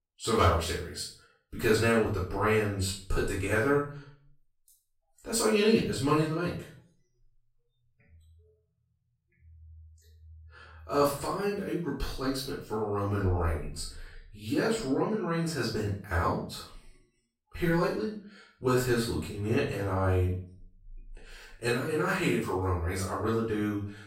Survivor Series. Because now with the brands put together, that's all you need is Money in the Bank. Uh, find a replacement for Roman Reigns. Yes, Roman Reigns has been out here lately with his leukemia, and I and I and I hate it for Roman Reigns. I really do.